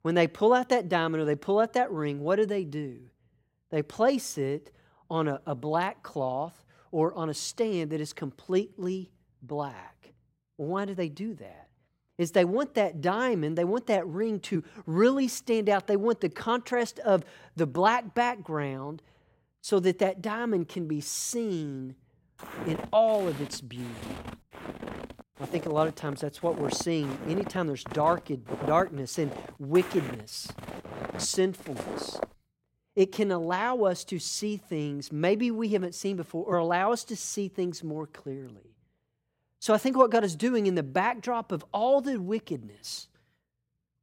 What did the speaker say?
when they pull out that diamond or they pull out that ring what do they do they place it on a, a black cloth or on a stand that is completely black well, why do they do that is they want that diamond, they want that ring to really stand out. They want the contrast of the black background so that that diamond can be seen in all of its beauty. Well, I think a lot of times that's what we're seeing. Anytime there's dark, darkness and wickedness, sinfulness, it can allow us to see things maybe we haven't seen before or allow us to see things more clearly so i think what god is doing in the backdrop of all the wickedness